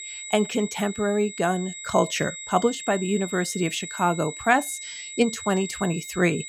and Contemporary Gun Culture, published by the University of Chicago Press in 2023.